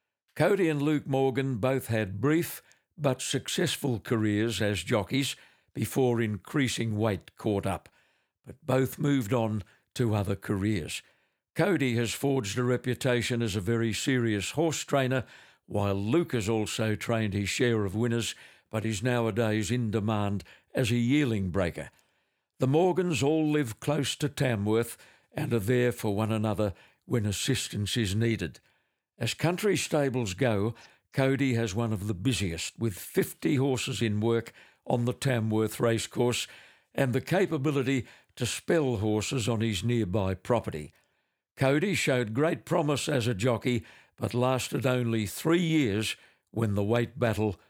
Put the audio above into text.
Cody and Luke Morgan both had brief but successful careers as jockeys. Before increasing weight caught up, but both moved on to other careers. Cody has forged a reputation as a very serious horse trainer, while Luke has also trained his share of winners, but is nowadays in demand as a yearling breaker. The Morgans all live close to Tamworth and are there for one another when assistance is needed. As country stables go, Cody has one of the busiest, with fifty horses in work. On the Tamworth racecourse and the capability to spell horses on his nearby property. Cody showed great promise as a jockey, but lasted only three years when the weight battle